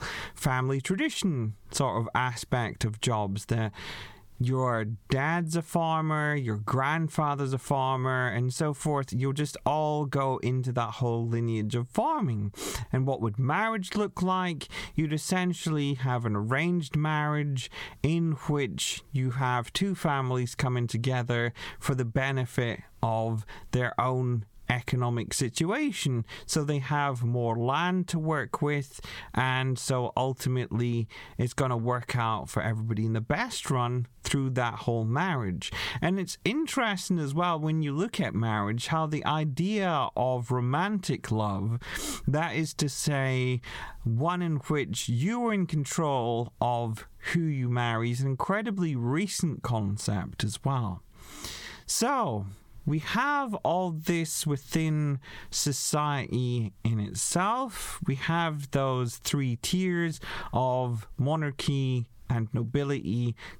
family tradition sort of aspect of jobs that. Your dad's a farmer, your grandfather's a farmer, and so forth. You'll just all go into that whole lineage of farming. And what would marriage look like? You'd essentially have an arranged marriage in which you have two families coming together for the benefit of their own economic situation. So they have more land to work with, and so ultimately. It's going to work out for everybody in the best run through that whole marriage. And it's interesting as well when you look at marriage how the idea of romantic love, that is to say, one in which you are in control of who you marry, is an incredibly recent concept as well. So we have all this within society in itself we have those three tiers of monarchy and nobility